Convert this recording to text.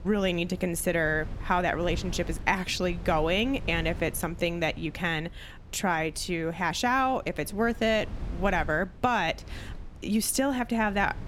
really need to consider how that relationship is actually going, and if it's something that you can try to hash out if it's worth it, whatever, but you still have to have that